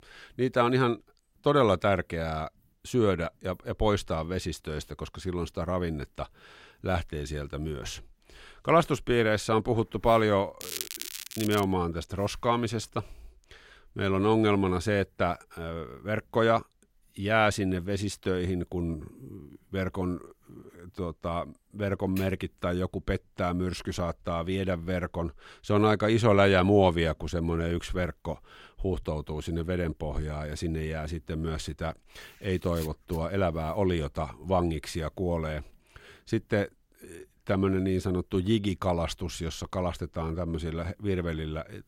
Niitä on ihan todella tärkeää syödä ja poistaa vesistöistä, koska silloin sitä ravinnetta lähtee sieltä myös. Kalastuspiireissä on puhuttu paljon nimenomaan tästä roskaamisesta. Meillä on ongelmana se, että verkkoja Jää sinne vesistöihin, kun verkon, tota, verkon merkittää joku pettää, myrsky saattaa viedä verkon. Se on aika iso läjä muovia, kun semmoinen yksi verkko huuhtoutuu sinne veden pohjaan ja sinne jää sitten myös sitä ei-toivottua elävää oliota vangiksi ja kuolee. Sitten tämmöinen niin sanottu jigikalastus, jossa kalastetaan tämmöisillä virvelillä